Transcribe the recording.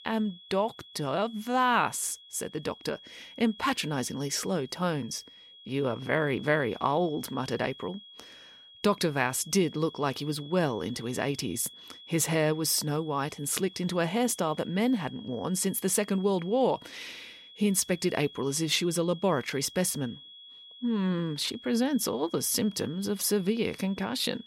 am doctor vass said the doctor in patronizingly slow tones. you are very very old muttered april doctor vass did look like he was well into his eighties his hair was snow white and slicked into a hairstyle that men hadn't worn since the second world war he inspected april as if she was a laboratory specimen. Hmm, she presents all the symptoms of severe concussion.